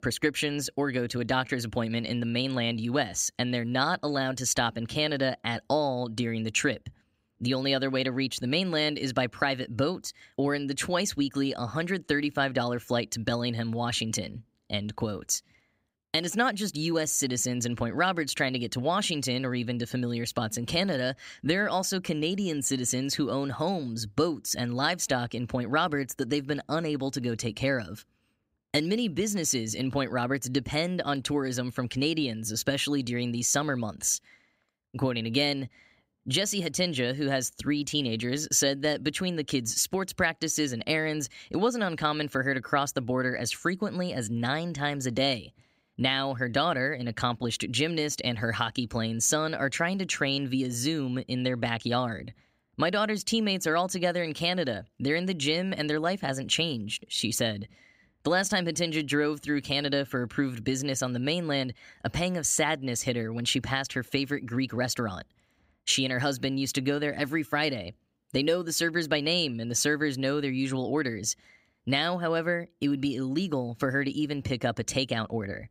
prescriptions, or go to a doctor's appointment in the mainland U.S., and they're not allowed to stop in Canada at all during the trip. The only other way to reach the mainland is by private boat or in the twice weekly $135 flight to Bellingham, Washington. End quote. And it's not just U.S. citizens in Point Roberts trying to get to Washington or even to familiar spots in Canada. There are also Canadian citizens who own homes, boats, and livestock in Point Roberts that they've been unable to go take care of. And many businesses in Point Roberts depend on tourism from Canadians, especially during these summer months. Quoting again Jessie Hatinja, who has three teenagers, said that between the kids' sports practices and errands, it wasn't uncommon for her to cross the border as frequently as nine times a day. Now, her daughter, an accomplished gymnast, and her hockey playing son are trying to train via Zoom in their backyard. My daughter's teammates are all together in Canada. They're in the gym and their life hasn't changed, she said. The last time Hatinja drove through Canada for approved business on the mainland, a pang of sadness hit her when she passed her favorite Greek restaurant. She and her husband used to go there every Friday. They know the servers by name and the servers know their usual orders. Now, however, it would be illegal for her to even pick up a takeout order.